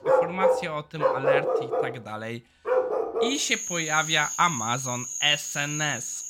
informacje o tym, alerty i tak dalej. I się pojawia Amazon SNS,